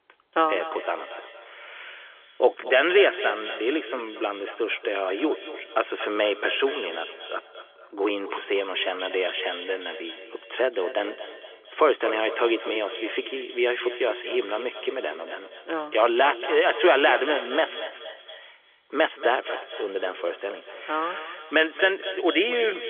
ja. eh, på ett annat sätt. Och den resan, det är liksom bland det största jag har gjort. Alltså för mig personligen, att, att gå in på scen och känna det jag kände när vi uppträdde. Och den, Föreställningen har ju tagit med oss. Vi, fick ju, vi har ju fått göra så himla mycket med den. Och den ja. jag, har lärt, jag tror jag lärde mig mest, mest där faktiskt, under den föreställningen. Ja. Men sen, och det är ju